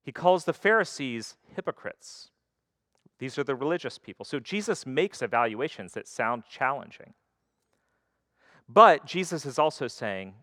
He calls the Pharisees hypocrites. These are the religious people. So Jesus makes evaluations that sound challenging. But Jesus is also saying